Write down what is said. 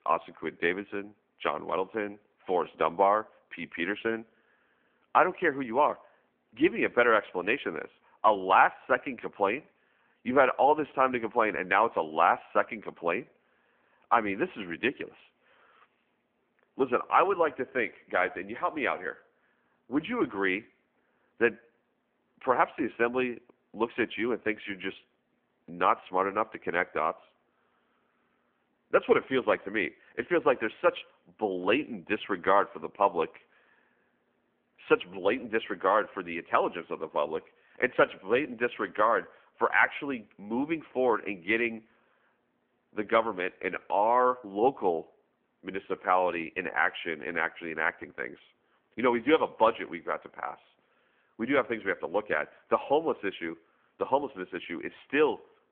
Austin quitt Davidson, John Weddleton, Forrest Dunbar, Pete Peterson. I don't care who you are. Give me a better explanation of this a last second complaint you've had all this time to complain and now it's a last second complaint i mean this is ridiculous listen i would like to think guys and you help me out here would you agree that perhaps the assembly looks at you and thinks you're just not smart enough to connect dots that's what it feels like to me it feels like there's such blatant disregard for the public such blatant disregard for the intelligence of the public and such blatant disregard for actually moving forward and getting the government and our local municipality in action and actually enacting things. You know, we do have a budget we've got to pass, we do have things we have to look at. The homeless issue, the homelessness issue is still